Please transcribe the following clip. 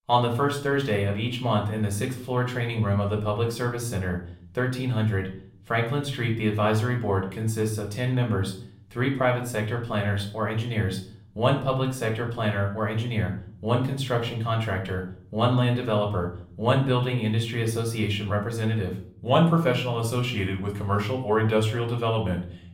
On the first Thursday of each month in the sixth-floor training room of the Public Service Center, 1300 Franklin Street, the advisory board consists of 10 members, Three private sector planners or engineers, one public sector planner or engineer, one construction contractor, one land developer, one building industry association representative, one professional associated with commercial or industrial development,